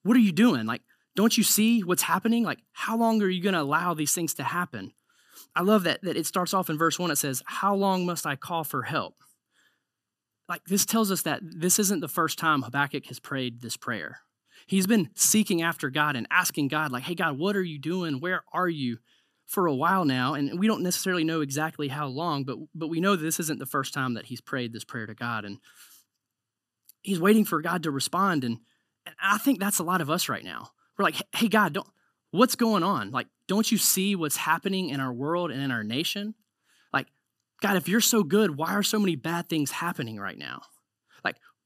what are you doing? Like don't you see what's happening like how long are you going to allow these things to happen i love that that it starts off in verse one it says how long must i call for help like this tells us that this isn't the first time habakkuk has prayed this prayer he's been seeking after god and asking god like hey god what are you doing where are you for a while now and we don't necessarily know exactly how long but, but we know that this isn't the first time that he's prayed this prayer to god and he's waiting for god to respond and, and i think that's a lot of us right now like, hey God, don't, what's going on? Like, don't you see what's happening in our world and in our nation? Like, God, if you're so good, why are so many bad things happening right now? Like,